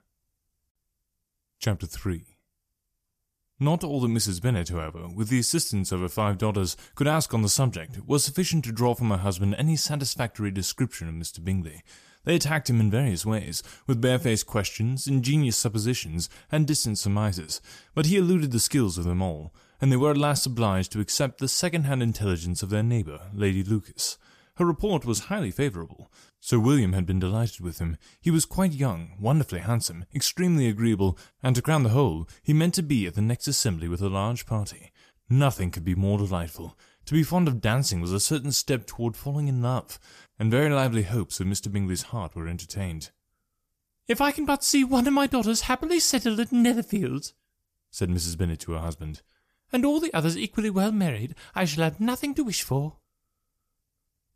Chapter three. Not all that Missus Bennet, however, with the assistance of her five daughters, could ask on the subject was sufficient to draw from her husband any satisfactory description of Mister Bingley. They attacked him in various ways with barefaced questions, ingenious suppositions, and distant surmises, but he eluded the skills of them all. And they were at last obliged to accept the second-hand intelligence of their neighbour, Lady Lucas. Her report was highly favourable. Sir William had been delighted with him. He was quite young, wonderfully handsome, extremely agreeable, and to crown the whole, he meant to be at the next assembly with a large party. Nothing could be more delightful. To be fond of dancing was a certain step toward falling in love, and very lively hopes of Mr Bingley's heart were entertained. If I can but see one of my daughters happily settled at Netherfield, said Mrs Bennet to her husband, and all the others equally well married i shall have nothing to wish for